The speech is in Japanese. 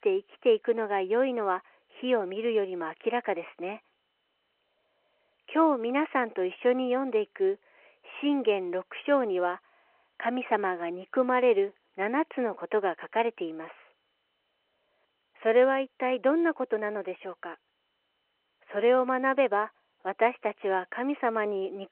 て生きていくのが良いのは、火を見るよりも明らかですね。今日皆さんと一緒に読んでいく、信玄六章には、神様が憎まれる七つのことが書かれています。それは一体どんなことなのでしょうかそれを学べば、私たちは神様に憎